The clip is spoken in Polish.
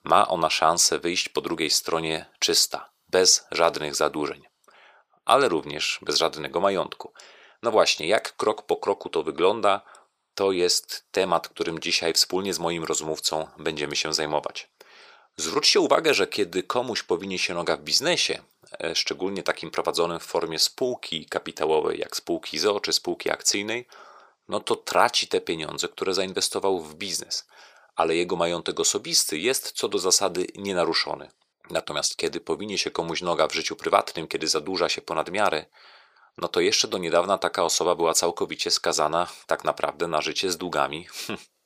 ma ona szansę wyjść po drugiej stronie czysta, bez żadnych zadłużeń, ale również bez żadnego majątku. No właśnie, jak krok po kroku to wygląda? To jest temat, którym dzisiaj wspólnie z moim rozmówcą będziemy się zajmować. Zwróćcie uwagę, że kiedy komuś powinie się noga w biznesie, szczególnie takim prowadzonym w formie spółki kapitałowej, jak spółki ZO czy spółki akcyjnej, no to traci te pieniądze, które zainwestował w biznes, ale jego majątek osobisty jest co do zasady nienaruszony. Natomiast kiedy powinie się komuś noga w życiu prywatnym, kiedy zadłuża się ponad miary, no to jeszcze do niedawna taka osoba była całkowicie skazana, tak naprawdę, na życie z długami